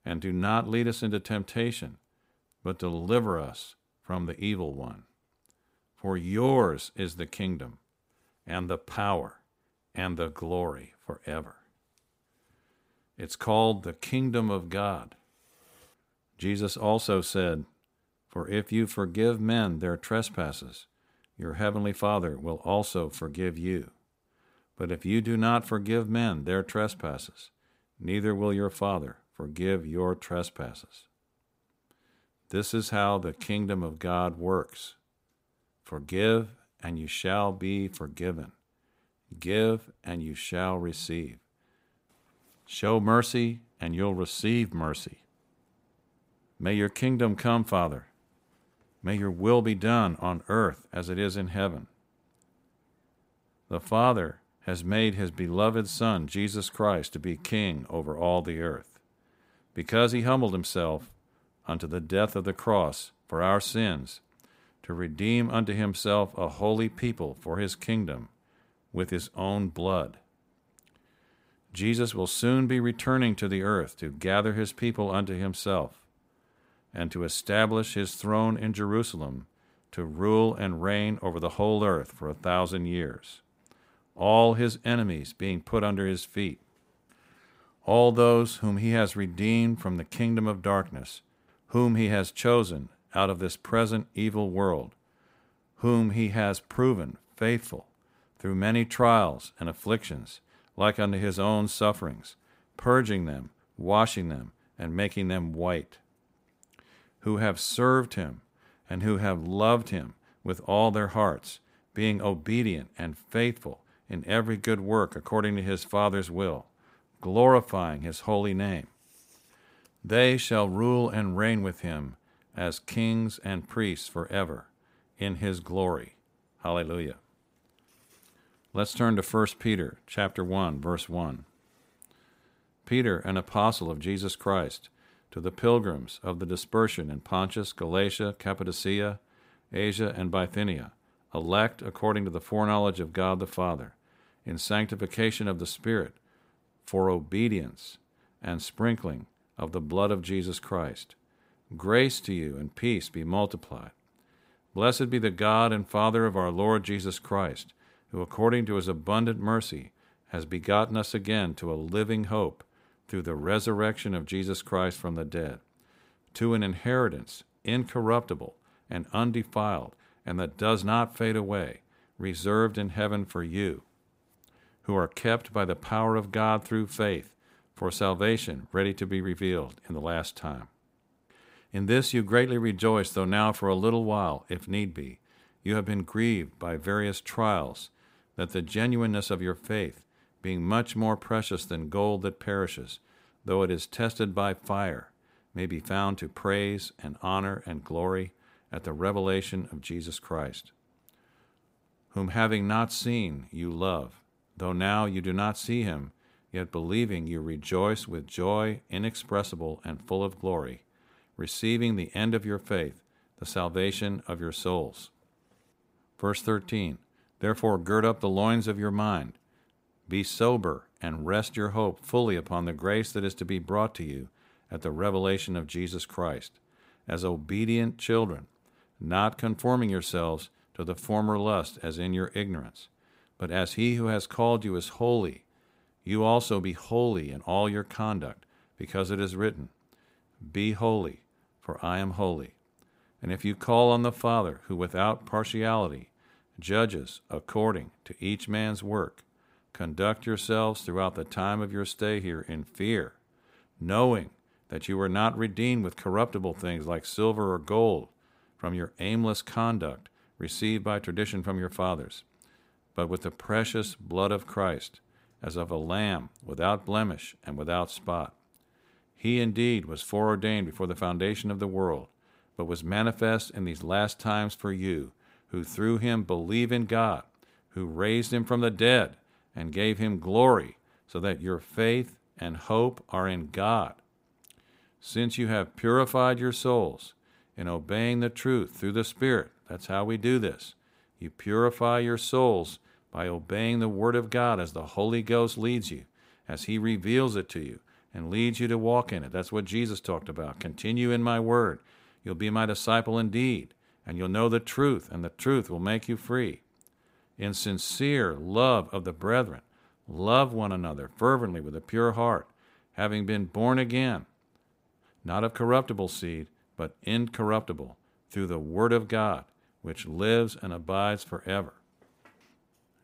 and do not lead us into temptation, but deliver us from the evil one. For yours is the kingdom, and the power, and the glory forever. It's called the kingdom of God. Jesus also said, For if you forgive men their trespasses, your heavenly Father will also forgive you. But if you do not forgive men their trespasses, neither will your Father forgive your trespasses. This is how the kingdom of God works Forgive, and you shall be forgiven. Give, and you shall receive. Show mercy, and you'll receive mercy. May your kingdom come, Father. May your will be done on earth as it is in heaven. The Father, has made his beloved Son Jesus Christ to be King over all the earth, because he humbled himself unto the death of the cross for our sins to redeem unto himself a holy people for his kingdom with his own blood. Jesus will soon be returning to the earth to gather his people unto himself and to establish his throne in Jerusalem to rule and reign over the whole earth for a thousand years. All his enemies being put under his feet, all those whom he has redeemed from the kingdom of darkness, whom he has chosen out of this present evil world, whom he has proven faithful through many trials and afflictions, like unto his own sufferings, purging them, washing them, and making them white, who have served him and who have loved him with all their hearts, being obedient and faithful in every good work according to his father's will glorifying his holy name they shall rule and reign with him as kings and priests forever in his glory hallelujah. let's turn to first peter chapter one verse one peter an apostle of jesus christ to the pilgrims of the dispersion in pontus galatia cappadocia asia and bithynia elect according to the foreknowledge of god the father. In sanctification of the Spirit, for obedience and sprinkling of the blood of Jesus Christ. Grace to you and peace be multiplied. Blessed be the God and Father of our Lord Jesus Christ, who, according to his abundant mercy, has begotten us again to a living hope through the resurrection of Jesus Christ from the dead, to an inheritance incorruptible and undefiled, and that does not fade away, reserved in heaven for you. Who are kept by the power of God through faith for salvation ready to be revealed in the last time. In this you greatly rejoice, though now for a little while, if need be, you have been grieved by various trials, that the genuineness of your faith, being much more precious than gold that perishes, though it is tested by fire, may be found to praise and honor and glory at the revelation of Jesus Christ, whom having not seen you love. Though now you do not see him, yet believing you rejoice with joy inexpressible and full of glory, receiving the end of your faith, the salvation of your souls. Verse 13. Therefore gird up the loins of your mind, be sober, and rest your hope fully upon the grace that is to be brought to you at the revelation of Jesus Christ, as obedient children, not conforming yourselves to the former lust as in your ignorance. But as he who has called you is holy, you also be holy in all your conduct, because it is written, Be holy, for I am holy. And if you call on the Father, who without partiality judges according to each man's work, conduct yourselves throughout the time of your stay here in fear, knowing that you are not redeemed with corruptible things like silver or gold from your aimless conduct received by tradition from your fathers. But with the precious blood of Christ, as of a lamb without blemish and without spot. He indeed was foreordained before the foundation of the world, but was manifest in these last times for you, who through him believe in God, who raised him from the dead and gave him glory, so that your faith and hope are in God. Since you have purified your souls in obeying the truth through the Spirit, that's how we do this. You purify your souls by obeying the Word of God as the Holy Ghost leads you, as He reveals it to you and leads you to walk in it. That's what Jesus talked about. Continue in my Word. You'll be my disciple indeed, and you'll know the truth, and the truth will make you free. In sincere love of the brethren, love one another fervently with a pure heart, having been born again, not of corruptible seed, but incorruptible, through the Word of God. Which lives and abides forever.